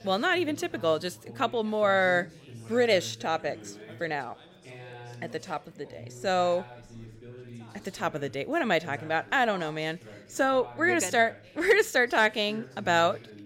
well not even typical just a couple more british topics for now at the top of the day so at the top of the day what am i talking about i don't know man so we're, we're going to start we're going to start talking about